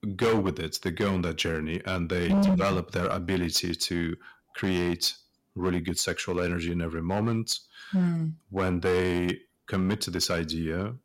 go with it they go on that journey and they mm-hmm. develop their ability to create really good sexual energy in every moment mm. when they Commit to this idea,